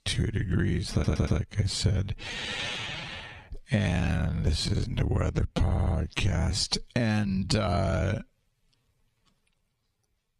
two degrees, like I said. And this isn't a weather podcast. And,